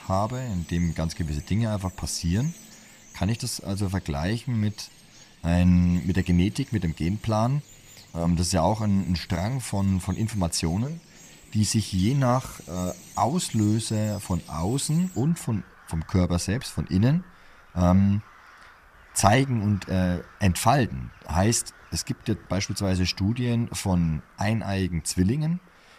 habe, in dem ganz gewisse Dinge einfach passieren, kann ich das also vergleichen mit, ein, mit der Genetik, mit dem Genplan. Das ist ja auch ein, ein Strang von, von Informationen, die sich je nach Auslöse von außen und von, vom Körper selbst, von innen, ähm, zeigen und äh, entfalten. Heißt, es gibt jetzt beispielsweise Studien von eineigen Zwillingen,